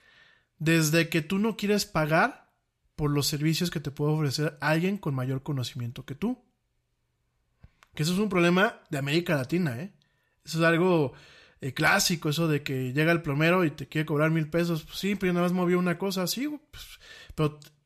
desde que tú no quieres pagar por los servicios que te puede ofrecer alguien con mayor conocimiento que tú. Que eso es un problema de América Latina, ¿eh? Eso es algo eh, clásico, eso de que llega el plomero y te quiere cobrar mil pesos. Pues sí, pero yo nada más movía una cosa sí, pues, Pero